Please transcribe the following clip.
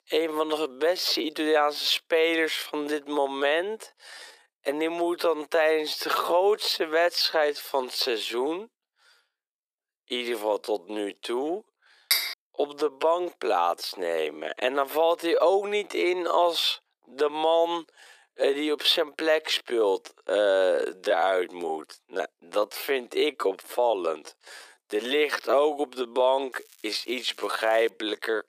een van de beste Italiaanse spelers van dit moment. En die moet dan tijdens de grootste wedstrijd van het seizoen, in ieder geval tot nu toe op de bank plaatsnemen. En dan valt hij ook niet in als de man die op zijn plek speelt uh, eruit moet. Nou, dat vind ik opvallend. De licht ook op de bank is iets begrijpelijker.